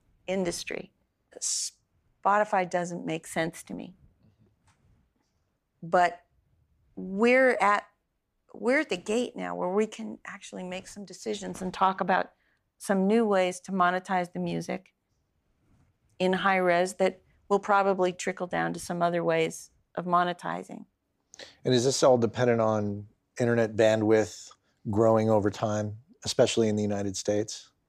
industry spotify doesn't make sense to me but we're at we're at the gate now where we can actually make some decisions and talk about some new ways to monetize the music in high res that will probably trickle down to some other ways of monetizing. And is this all dependent on internet bandwidth growing over time, especially in the United States?